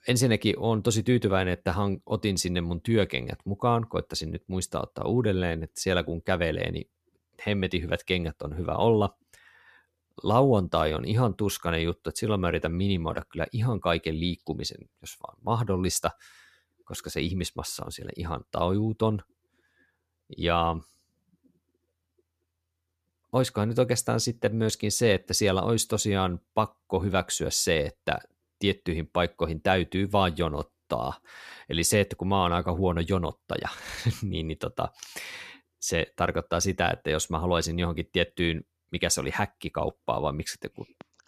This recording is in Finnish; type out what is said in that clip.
ensinnäkin olen tosi tyytyväinen, että otin sinne mun työkengät mukaan, koittasin nyt muistaa ottaa uudelleen, että siellä kun kävelee, niin hemmetin hyvät kengät on hyvä olla, lauantai on ihan tuskainen juttu, että silloin mä yritän minimoida kyllä ihan kaiken liikkumisen, jos vaan mahdollista, koska se ihmismassa on siellä ihan tajuuton. Ja Oiskohan nyt oikeastaan sitten myöskin se, että siellä olisi tosiaan pakko hyväksyä se, että tiettyihin paikkoihin täytyy vaan jonottaa. Eli se, että kun mä oon aika huono jonottaja, niin, niin tota, se tarkoittaa sitä, että jos mä haluaisin johonkin tiettyyn, mikä se oli, häkkikauppaa, vai miksi? Kun...